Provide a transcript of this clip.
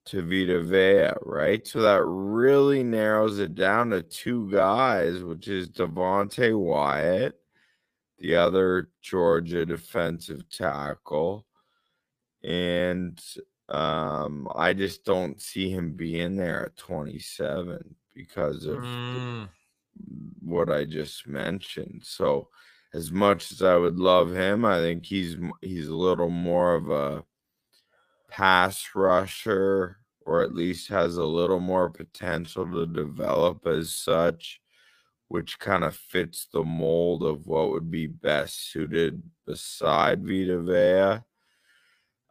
to Vita Vea, right? So that really narrows it down to two guys, which is Devontae Wyatt, the other Georgia defensive tackle. And um, I just don't see him being there at twenty seven because of mm. the, what I just mentioned. So as much as I would love him, I think he's he's a little more of a pass rusher, or at least has a little more potential to develop as such. Which kind of fits the mold of what would be best suited beside Vita Vea.